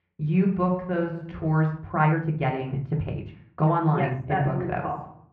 you book those tours prior to getting to page go online yes, and book those